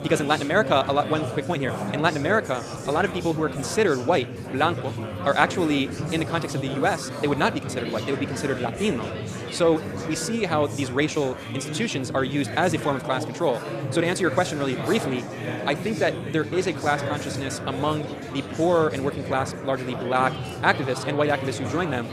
because in Latin America, a lot, one quick point here, in Latin America, a lot of people who are considered white, blanco, are actually, in the context of the US, they would not be considered white. They would be considered Latino. So we see how these racial institutions are used as a form of class control. So to answer your question really briefly, I think that there is a class consciousness among the poor and working class, largely black activists and white activists who join them,